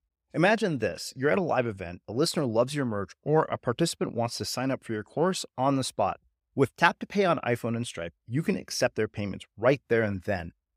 imagine this you're at a live event a listener loves your merch or a participant wants to sign up for your course on the spot with tap to pay on iphone and stripe you can accept their payments right there and then